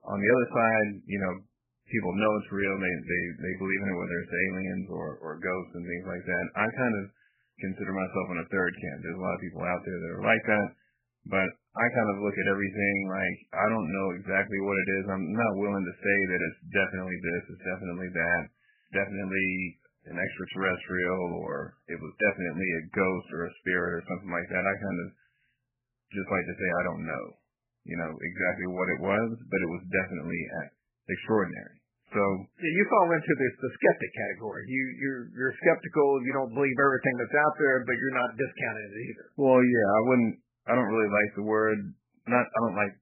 On the other side, you know, people know it's real. They, they they believe in it, whether it's aliens or or ghosts and things like that. I kind of consider myself in a third camp. There's a lot of people out there that are like that, but I kind of look at everything like I don't know exactly what it is. I'm not willing to say that it's definitely this, it's definitely that, definitely an extraterrestrial, or it was definitely a ghost or a spirit or something like that. I kind of just like to say I don't know. You know exactly what it was, but it was definitely extraordinary. So yeah, you fall into this the skeptic category. You you're you're skeptical. You don't believe everything that's out there, but you're not discounting it either. Well, yeah, I wouldn't. I don't really like the word. Not I don't like